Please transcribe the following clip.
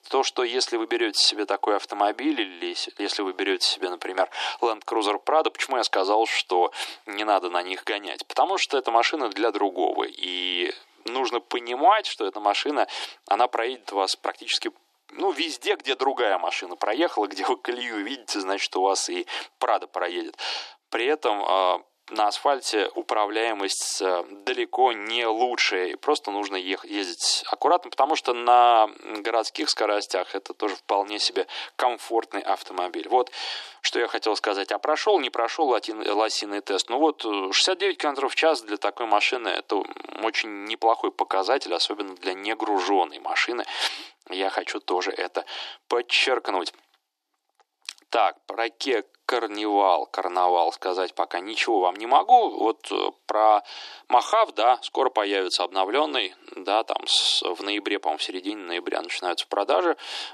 то что если вы берете себе такой автомобиль или если вы берете себе, например Land Cruiser Prado, почему я сказал, что не надо на них гонять, потому потому что эта машина для другого. И нужно понимать, что эта машина, она проедет вас практически ну, везде, где другая машина проехала, где вы колею видите, значит, у вас и Прада проедет. При этом на асфальте управляемость далеко не лучшая. И просто нужно ех- ездить аккуратно. Потому что на городских скоростях это тоже вполне себе комфортный автомобиль. Вот что я хотел сказать. А прошел, не прошел лати- лосиный тест? Ну вот, 69 км в час для такой машины это очень неплохой показатель. Особенно для негруженной машины. Я хочу тоже это подчеркнуть. Так, прокек. Карнивал. Карнавал. Сказать пока ничего вам не могу. Вот про Махав, да, скоро появится обновленный. Да, там с, в ноябре, по-моему, в середине ноября начинаются продажи.